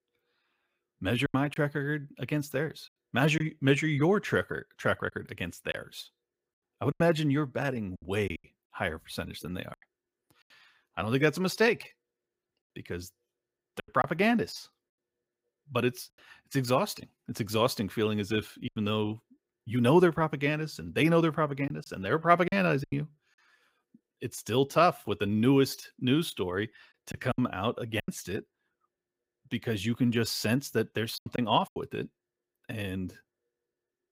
measure my track record against theirs. Measure measure your track record against theirs. I would imagine you're batting way higher percentage than they are. I don't think that's a mistake because they're propagandists. But it's it's exhausting. It's exhausting feeling as if even though you know they're propagandists and they know they're propagandists and they're propagandizing you it's still tough with the newest news story to come out against it because you can just sense that there's something off with it. And